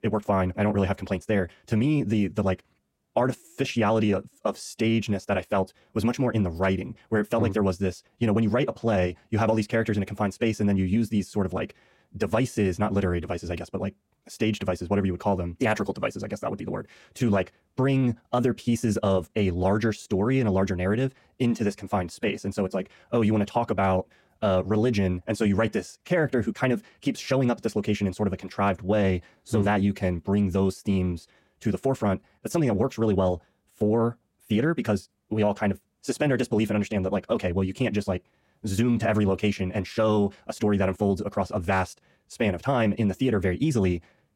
It worked fine. I don't really have complaints there. To me, the the like artificiality of of stageness that I felt was much more in the writing, where it felt mm-hmm. like there was this. You know, when you write a play, you have all these characters in a confined space, and then you use these sort of like devices, not literary devices, I guess, but like. Stage devices, whatever you would call them, theatrical devices, I guess that would be the word, to like bring other pieces of a larger story and a larger narrative into this confined space. And so it's like, oh, you want to talk about uh, religion. And so you write this character who kind of keeps showing up at this location in sort of a contrived way so mm. that you can bring those themes to the forefront. That's something that works really well for. Theater, because we all kind of suspend our disbelief and understand that, like, okay, well, you can't just like zoom to every location and show a story that unfolds across a vast span of time in the theater very easily.